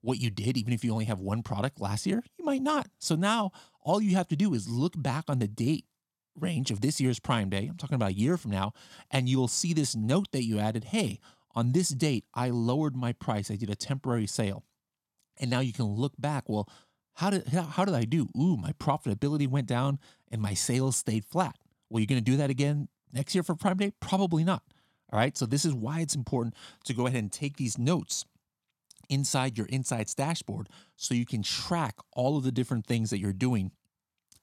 what you did? Even if you only have one product last year, you might not. So now all you have to do is look back on the date. Range of this year's prime day. I'm talking about a year from now, and you'll see this note that you added. Hey, on this date, I lowered my price. I did a temporary sale. And now you can look back. Well, how did how, how did I do? Ooh, my profitability went down and my sales stayed flat. Well, you're gonna do that again next year for Prime Day? Probably not. All right. So this is why it's important to go ahead and take these notes inside your insights dashboard so you can track all of the different things that you're doing.